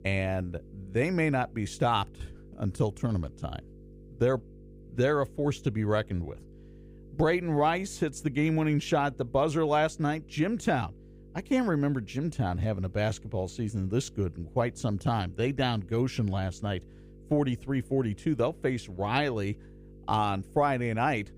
and they may not be stopped until tournament time. They're, they're a force to be reckoned with. Brayton Rice hits the game winning shot at the buzzer last night. Jimtown. I can't remember Jimtown having a basketball season this good in quite some time. They downed Goshen last night 43 42. They'll face Riley on Friday night.